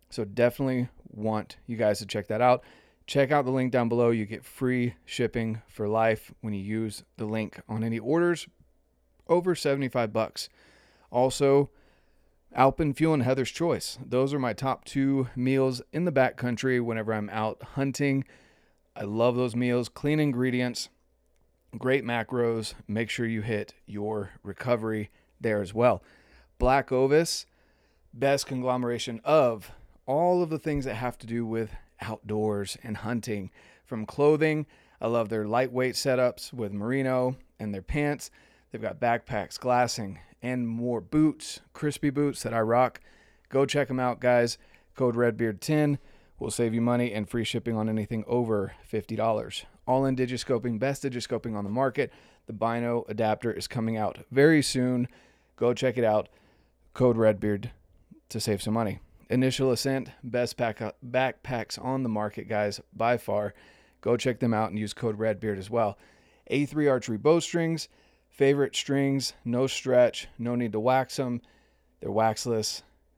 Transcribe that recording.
so definitely want you guys to check that out check out the link down below you get free shipping for life when you use the link on any orders over 75 bucks also alpen fuel and heather's choice those are my top two meals in the backcountry whenever i'm out hunting i love those meals clean ingredients great macros make sure you hit your recovery there as well black ovis best conglomeration of all of the things that have to do with Outdoors and hunting from clothing. I love their lightweight setups with merino and their pants. They've got backpacks, glassing, and more boots, crispy boots that I rock. Go check them out, guys. Code Redbeard10 will save you money and free shipping on anything over $50. All in digiscoping, best digiscoping on the market. The Bino adapter is coming out very soon. Go check it out. Code Redbeard to save some money. Initial Ascent, best pack backpacks on the market, guys, by far. Go check them out and use code REDBeard as well. A3 Archery Bowstrings, favorite strings, no stretch, no need to wax them. They're waxless,